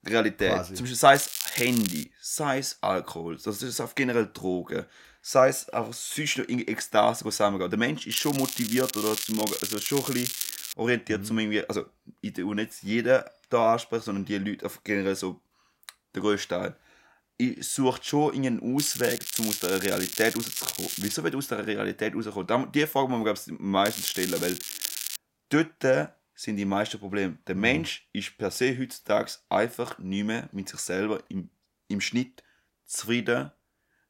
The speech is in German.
Realität. Quasi. Zum Beispiel sei es Handy, sei es Alkohol, also das ist auf generell Drogen, sei es einfach so Ekstase. Der Mensch ist schon motiviert oder zu machen, also schon ein orientiert mm-hmm. zum irgendwie, also ITU nicht jeder da ansprechen, sondern die Leute auf generell so der größte Teil. Ich suche schon einen Ausweg, um aus der Realität rauszukommen. Wieso wird aus der Realität rauskommen? Diese Frage muss man mir meistens stellen, weil dort sind die meisten Probleme. Der Mensch ist per se heutzutage einfach nicht mehr mit sich selber im, im Schnitt zufrieden,